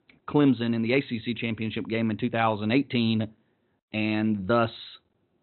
Clemson in the ACC championship game in 2018, and thus,